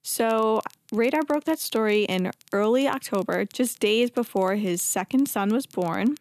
So Radar broke that story in early October, just days before his second son was born.